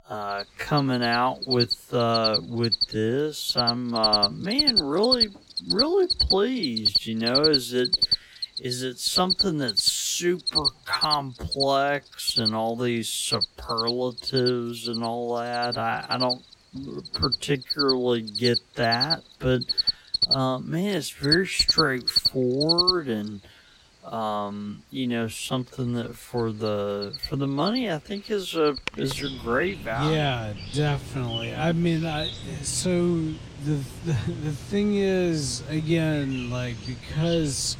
uh coming out with uh with this i'm uh, man really really pleased you know is it is it something that's super complex and all these superlatives and all that i, I don't particularly get that but uh, man it's very straightforward and um, you know, something that for the, for the money, I think is a, is a great value. Yeah, definitely. I mean, I, so the, the thing is again, like, because